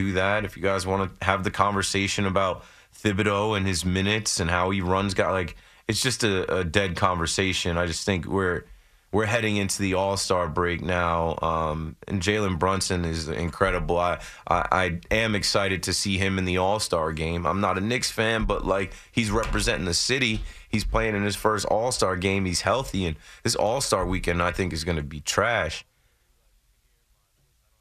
that. If you guys want to have the conversation about Thibodeau and his minutes and how he runs, got like it's just a, a dead conversation. I just think we're. We're heading into the All Star break now, um, and Jalen Brunson is incredible. I, I I am excited to see him in the All Star game. I'm not a Knicks fan, but like he's representing the city. He's playing in his first All Star game. He's healthy, and this All Star weekend I think is going to be trash.